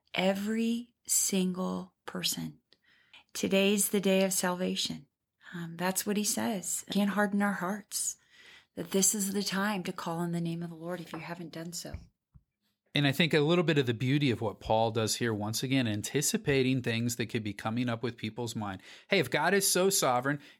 Every single person. Today's the day of salvation. Um, that's what he says. Can't harden our hearts. That this is the time to call on the name of the Lord if you haven't done so. And I think a little bit of the beauty of what Paul does here, once again, anticipating things that could be coming up with people's mind. Hey, if God is so sovereign